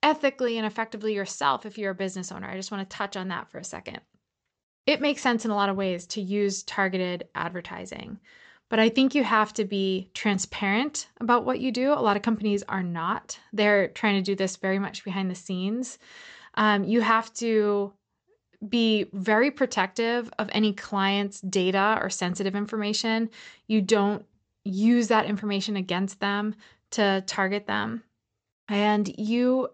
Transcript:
Ethically and effectively yourself, if you're a business owner. I just want to touch on that for a second. It makes sense in a lot of ways to use targeted advertising, but I think you have to be transparent about what you do. A lot of companies are not, they're trying to do this very much behind the scenes. Um, you have to be very protective of any clients' data or sensitive information. You don't use that information against them to target them. And you